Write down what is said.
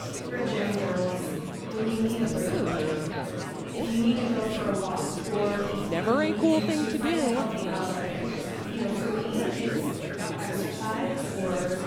to somebody that's maybe like tried to direct oh. something negative towards you, which is never a cool thing to do. So you better watch out people trying to do that, because